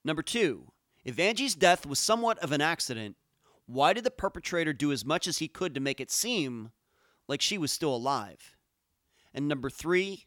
Number two, if Angie's death was somewhat of an accident, why did the perpetrator do as much as he could to make it seem like she was still alive? And number three,